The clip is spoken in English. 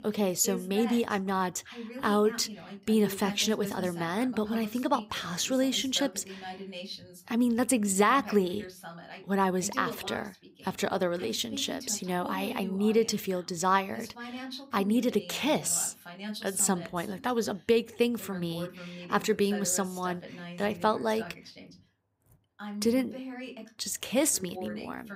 Okay. So maybe I'm not out being affectionate with other men. But when I think about past relationships, I mean, that's exactly what I was after, after other relationships. You know, I, I needed to feel desired i needed a kiss at some point like that was a big thing for me after being with someone that i felt like didn't just kiss me anymore